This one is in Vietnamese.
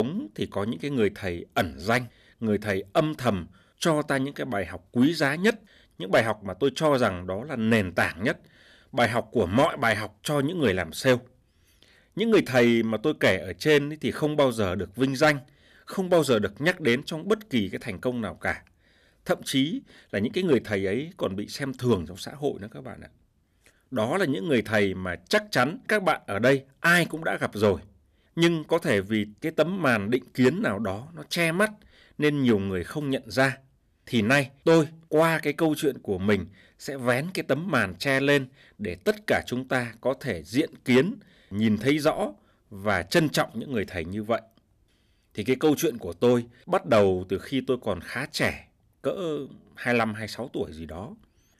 thì có những cái người thầy ẩn danh, người thầy âm thầm cho ta những cái bài học quý giá nhất, những bài học mà tôi cho rằng đó là nền tảng nhất, bài học của mọi bài học cho những người làm sale. Những người thầy mà tôi kể ở trên thì không bao giờ được vinh danh, không bao giờ được nhắc đến trong bất kỳ cái thành công nào cả. Thậm chí là những cái người thầy ấy còn bị xem thường trong xã hội nữa các bạn ạ. Đó là những người thầy mà chắc chắn các bạn ở đây ai cũng đã gặp rồi. Nhưng có thể vì cái tấm màn định kiến nào đó nó che mắt nên nhiều người không nhận ra. Thì nay tôi qua cái câu chuyện của mình sẽ vén cái tấm màn che lên để tất cả chúng ta có thể diện kiến, nhìn thấy rõ và trân trọng những người thầy như vậy. Thì cái câu chuyện của tôi bắt đầu từ khi tôi còn khá trẻ, cỡ 25-26 tuổi gì đó.